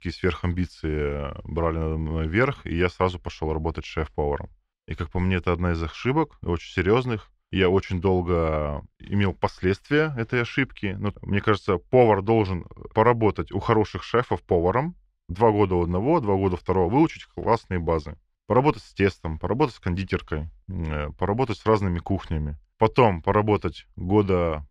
сверхамбиции брали на и я сразу пошел работать шеф поваром и как по мне это одна из ошибок очень серьезных я очень долго имел последствия этой ошибки. Но мне кажется, повар должен поработать у хороших шефов поваром. Два года у одного, два года у второго выучить классные базы. Поработать с тестом, поработать с кондитеркой, поработать с разными кухнями. Потом поработать года